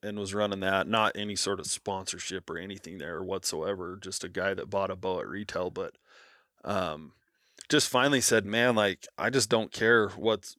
and was running that not any sort of sponsorship or anything there whatsoever just a guy that bought a bow at retail but um just finally said man like I just don't care what's